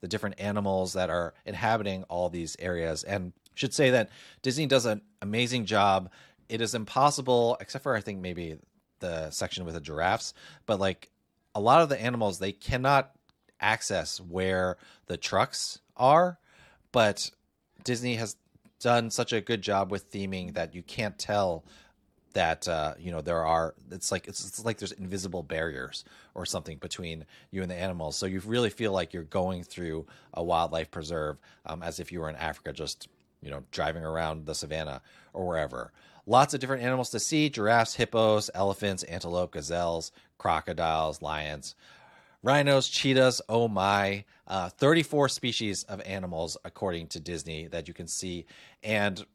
different animals that are inhabiting all these areas and should say that disney does an amazing job it is impossible except for i think maybe the section with the giraffes but like a lot of the animals they cannot access where the trucks are but disney has done such a good job with theming that you can't tell that uh, you know there are, it's like it's, it's like there's invisible barriers or something between you and the animals, so you really feel like you're going through a wildlife preserve, um, as if you were in Africa, just you know driving around the savanna or wherever. Lots of different animals to see: giraffes, hippos, elephants, antelope, gazelles, crocodiles, lions, rhinos, cheetahs. Oh my! Uh, Thirty-four species of animals, according to Disney, that you can see and